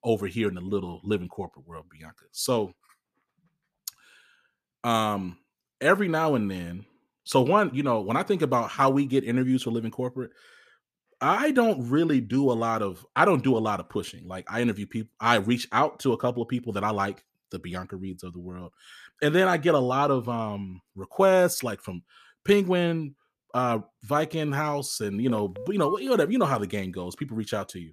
over here in the little living corporate world, Bianca. So, um, every now and then so one you know when i think about how we get interviews for living corporate i don't really do a lot of i don't do a lot of pushing like i interview people i reach out to a couple of people that i like the bianca reads of the world and then i get a lot of um requests like from penguin uh viking house and you know you know whatever. you know how the game goes people reach out to